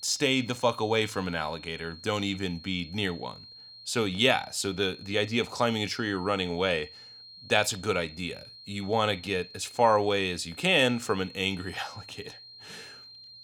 Stay the fuck away from an alligator. Don't even be near one. So yeah, so the the idea of climbing a tree or running away that's a good idea. You want to get as far away as you can from an angry alligator.